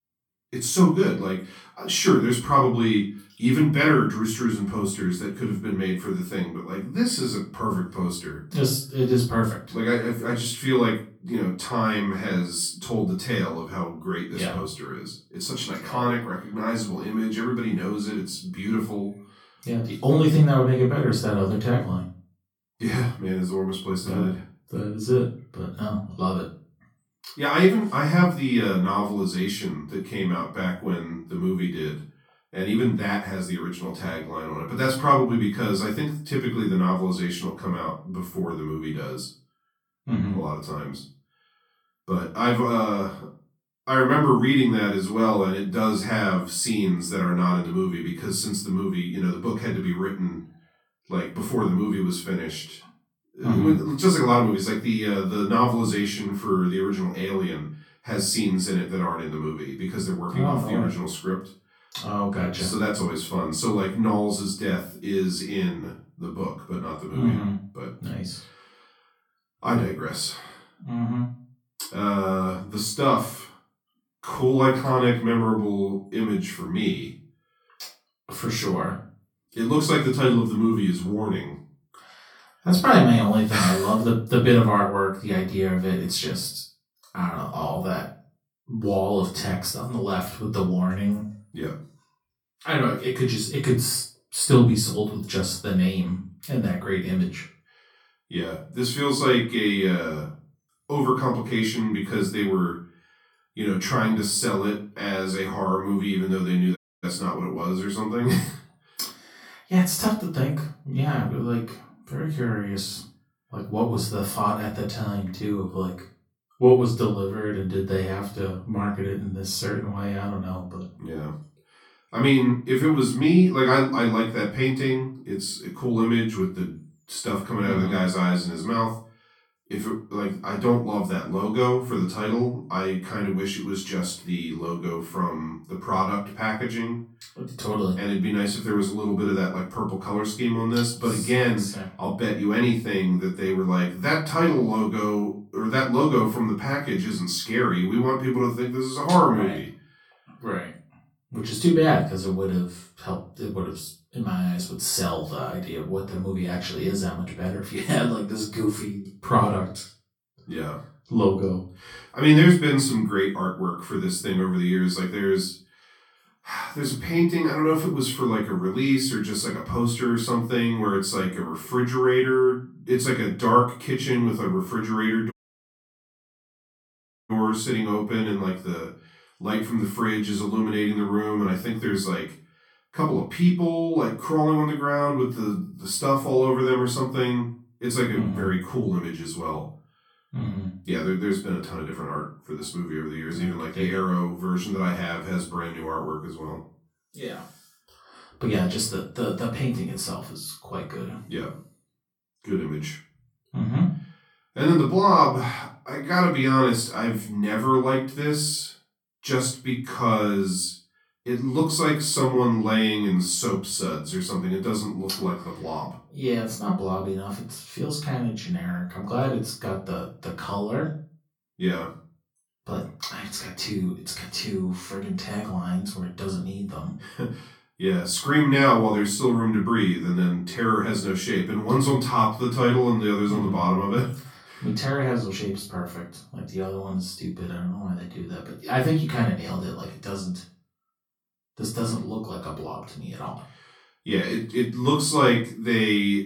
It's so good. Like sure, there's probably even better Drew and posters that could have been made for the thing, but like this is a perfect poster. Just it is perfect. Like I I just feel like, you know, time has told the tale of how great this yeah. poster is. It's such an iconic, yeah. recognizable image. Everybody knows it. It's beautiful. Yeah, the only thing that would make it better is that other tagline. Yeah, man is the warmest place to that, hide. That is it. But no, I love it yeah i even i have the uh novelization that came out back when the movie did and even that has the original tagline on it but that's probably because i think typically the novelization will come out before the movie does mm-hmm. a lot of times but i've uh i remember reading that as well and it does have scenes that are not in the movie because since the movie you know the book had to be written like before the movie was finished Mm-hmm. With, just like a lot of movies, like the uh, the novelization for the original Alien has scenes in it that aren't in the movie because they're working oh, off no the way. original script. Oh, gotcha. So that's always fun. So like Naul's death is in the book, but not the movie. Mm-hmm. But nice. I digress. Mm-hmm. Uh, the stuff, cool, iconic, memorable image for me, for sure. It looks like the title of the movie is Warning. That's probably my only thing. I love the the bit of artwork, the idea of it. It's just, I don't know, all that wall of text on the left with the warning. Yep. I don't know. It could just it could s- still be sold with just the name and that great image. Yeah, this feels like a uh, overcomplication because they were, you know, trying to sell it as a horror movie, even though they knew that's not what it was, or something. yeah, it's tough to think. Yeah, we're like. Very curious, like what was the thought at the time, too, of like what was delivered, and did they have to market it in this certain way? I don't know, but yeah, I mean, if it was me like i I like that painting, it's a cool image with the stuff coming out mm-hmm. of the guy's eyes and his mouth if it like I don't love that logo for the title, I kind of wish it was just the logo from the product packaging. Totally, and it'd be nice if there was a little bit of that like purple color scheme on this. But again, so, so. I'll bet you anything that they were like that title logo or that logo from the package isn't scary. We want people to think this is a horror right. movie, right? Which is too bad because it would have helped. It would have, in my eyes, would sell the idea of what the movie actually is that much better if you had like this goofy product, yeah, logo. I mean, there's been some great artwork for this thing over the years. Like there's. There's a painting. I don't know if it was for like a release or just like a poster or something where it's like a refrigerator. It's like a dark kitchen with a refrigerator door sitting open and like the light from the fridge is illuminating the room. And I think there's like a couple of people like crawling on the ground with the, the stuff all over them or something. It's like a mm-hmm. very cool image as well. Mm-hmm. Yeah, there, there's been a ton of different art for this movie over the years. Yeah. Even like the yeah. Arrow version that I have has brand new artwork as well. Yeah. But yeah, just the, the the painting itself is quite good. Yep, good image. Mm-hmm. And then the blob. I gotta be honest, I've never liked this, just because it looks like someone laying in soap suds or something. It doesn't look like the blob. Yeah, it's not blobby enough. It feels kind of generic. I'm glad it's got the the color. Yeah, but it's got two. It's got two friggin' taglines where it doesn't need them. Yeah, scream now while there's still room to breathe, and then Terror has no shape. And one's on top of the title and the other's mm-hmm. on the bottom of it. I mean Terror Has No Shape is perfect. Like the other one is stupid. I don't know why they do that, but I think you kind of nailed it. Like it doesn't this doesn't look like a blob to me at all. Yeah, it it looks like they